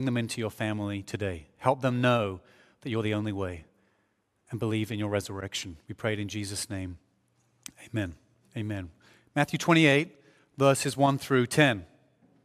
them into your family today help them know that you're the only way and believe in your resurrection we pray it in jesus' name amen amen matthew 28 verses 1 through 10